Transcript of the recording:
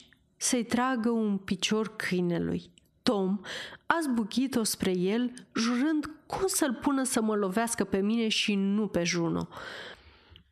să-i tragă un picior câinelui. Tom a zbuchit-o spre el, jurând cum să-l pună să mă lovească pe mine și nu pe Juno.